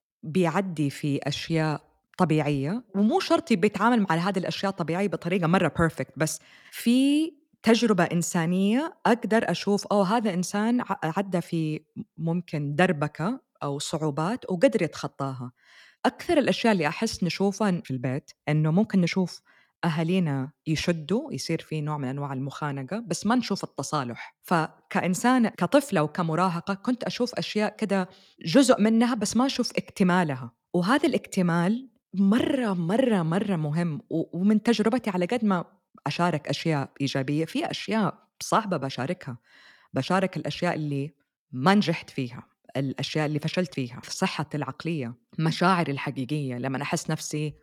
بيعدي في أشياء طبيعية ومو شرطي بيتعامل مع هذه الأشياء الطبيعية بطريقة مرة بيرفكت بس في تجربة إنسانية أقدر أشوف أو هذا إنسان عدى في ممكن دربكة أو صعوبات وقدر يتخطاها أكثر الأشياء اللي أحس نشوفها في البيت أنه ممكن نشوف أهالينا يشدوا يصير في نوع من أنواع المخانقة بس ما نشوف التصالح فكإنسان كطفلة وكمراهقة كنت أشوف أشياء كده جزء منها بس ما أشوف اكتمالها وهذا الاكتمال مرة مرة مرة, مرة مهم ومن تجربتي على قد ما أشارك, أشارك أشياء إيجابية في أشياء صعبة بشاركها بشارك الأشياء اللي ما نجحت فيها الأشياء اللي فشلت فيها في صحة العقلية مشاعر الحقيقية لما أحس نفسي